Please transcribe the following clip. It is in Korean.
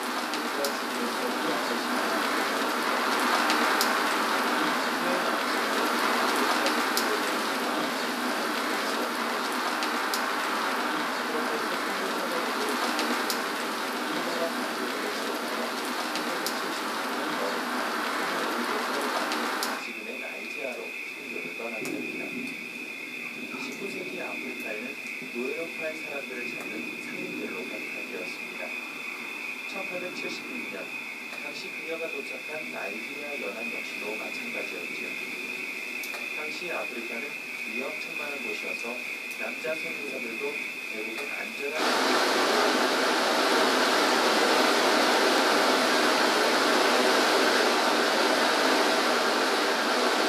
궁핍과 죽음에서 구할 것인가 하는 생각을 하게 됩니다. 그녀의 마음 속에 아프리카 선교에 대한 마음이 싹 트기 시작한 것이지요. 그렇게 해서 선교사가 되기로 결단한 메리는 켈러바 선교회에 지원하여 1876년 여름 27살의 나이에 지금의 나이지아로 선교를 떠나게 됩니다. 19세기 아프리카에는 노예로 팔 사람들을 찾는 상인들로 가득할 때였습니다. 1876년, 당시 그녀가 도착한 나이지리아 연안 역시도 마찬가지였지요. 당시 아프리카는 위험천만한 곳이어서 남자 선교사들도 대부분 안전한 백인 지구 내에서만 사역을 하고 있을 뿐이었습니다. 그런데도 메리는 내륙으로 들어가 선교를 개척하고 싶어 했고,